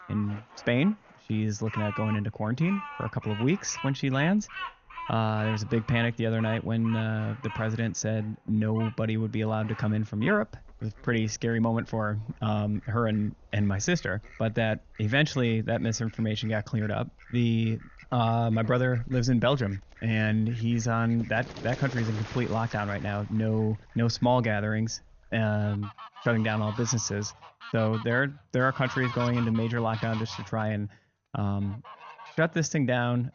in Spain. She's looking at going into quarantine for a couple of weeks when she lands. Uh, there was a big panic the other night when uh, the president said nobody would be allowed to come in from Europe. It was a pretty scary moment for um, her and and my sister. But that eventually, that misinformation got cleared up. The uh, my brother lives in Belgium, and he's on that that country is in complete lockdown right now. No no small gatherings, and shutting down all businesses. So there there are countries going into major lockdown just to try and. Um, shut this thing down